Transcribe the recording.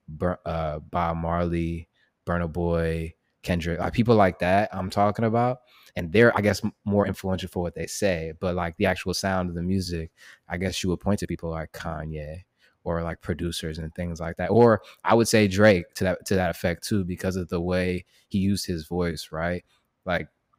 Bur- uh, Bob Marley, Burna Boy, Kendrick, like people like that I'm talking about and they're i guess more influential for what they say but like the actual sound of the music i guess you would point to people like kanye or like producers and things like that or i would say drake to that to that effect too because of the way he used his voice right like